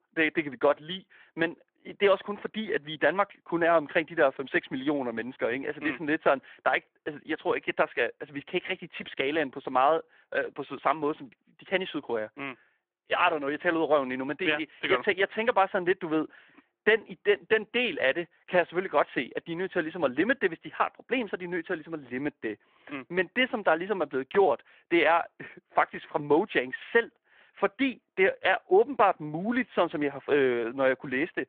Det, det kan vi godt lide. Men det er også kun fordi at vi i Danmark kun er omkring de der 5-6 millioner mennesker, ikke? altså mm. det er sådan lidt sådan, der er ikke, altså jeg tror ikke, at der skal, altså vi kan ikke rigtig tippe skalaen på så meget øh, på så, samme måde som de, de kan i Sydkorea. Mm. Jeg er jeg taler ud af røven i nu, men det, ja, det jeg, jeg, tænker, jeg tænker bare sådan lidt, du ved, den, i den, den del af det kan jeg selvfølgelig godt se, at de er nødt til at ligesom at limite det, hvis de har et problem, så er de nødt til at ligesom at limite det. Mm. Men det som der ligesom er blevet gjort, det er faktisk fra Mojang selv fordi det er åbenbart muligt som som jeg har øh, når jeg kunne læse det.